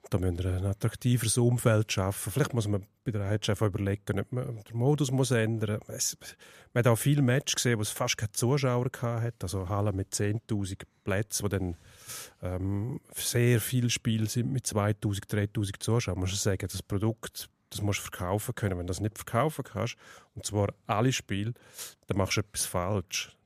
da müssen wir ein attraktiveres Umfeld schaffen. Vielleicht muss man bei der Hauptchef überlegen, der Modus muss ändern. Es, man hat auch viele Matchs gesehen, wo es fast keine Zuschauer gehabt hat. Also Halle mit 10.000 Plätzen, wo dann, ähm, sehr viel Spiel sind mit 2.000, 3.000 Zuschauern. Man muss sagen, das Produkt, das musst du verkaufen können. Wenn du das nicht verkaufen kannst, und zwar alle Spiele, dann machst du etwas falsch.